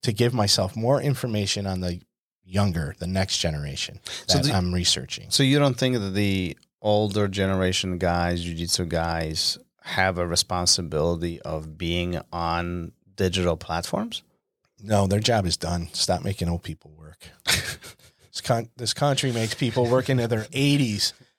to give myself more information on the. Younger, the next generation, that so the, I'm researching. So, you don't think that the older generation guys, jujitsu guys, have a responsibility of being on digital platforms? No, their job is done. Stop making old people work. this, con- this country makes people work into their 80s.